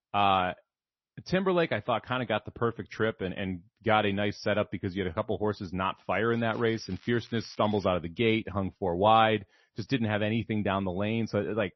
Uh, Timberlake, I thought, kind of got the perfect trip and, and got a nice setup because you had a couple horses not fire in that race. And Fierceness stumbles out of the gate, hung four wide. Just didn't have anything down the lane, so